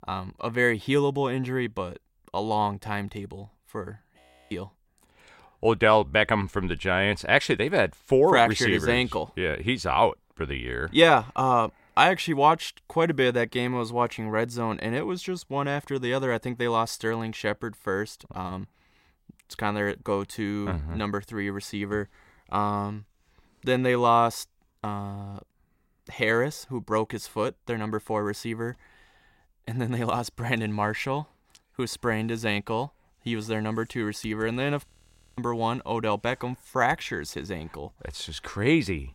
um a very healable injury but a long timetable for him heal odell beckham from the giants actually they've had four fractured receivers. his ankle yeah he's out for the year yeah uh i actually watched quite a bit of that game i was watching red zone and it was just one after the other i think they lost sterling Shepard first um it's kind of their go-to uh-huh. number three receiver um then they lost uh, Harris, who broke his foot. Their number four receiver, and then they lost Brandon Marshall, who sprained his ankle. He was their number two receiver, and then of number one Odell Beckham fractures his ankle. That's just crazy.